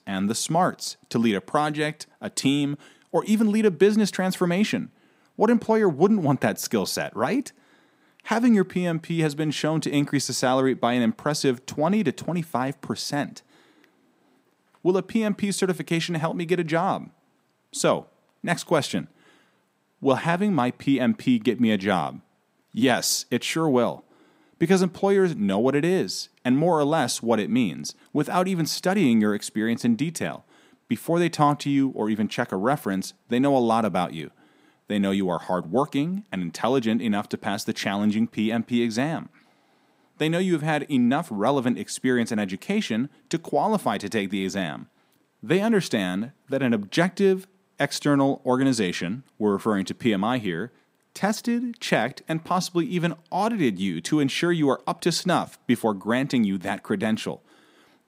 and the smarts to lead a project, a team, or even lead a business transformation. What employer wouldn't want that skill set, right? Having your PMP has been shown to increase the salary by an impressive 20 to 25%. Will a PMP certification help me get a job? So, Next question. Will having my PMP get me a job? Yes, it sure will. Because employers know what it is and more or less what it means without even studying your experience in detail. Before they talk to you or even check a reference, they know a lot about you. They know you are hardworking and intelligent enough to pass the challenging PMP exam. They know you have had enough relevant experience and education to qualify to take the exam. They understand that an objective, External organization, we're referring to PMI here, tested, checked, and possibly even audited you to ensure you are up to snuff before granting you that credential.